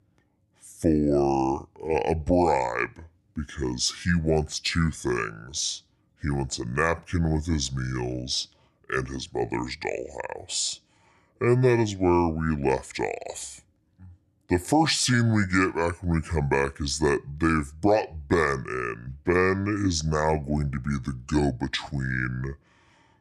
for uh, a bribe because he wants two things. He wants a napkin with his meals and his mother's dollhouse. And that is where we left off. The first scene we get back when we come back is that they've brought Ben in. Ben is now going to be the go between